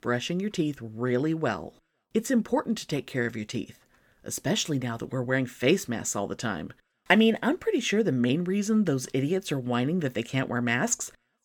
brushing your teeth really well. It's important to take care of your teeth. Especially now that we're wearing face masks all the time. I mean, I'm pretty sure the main reason those idiots are whining that they can't wear masks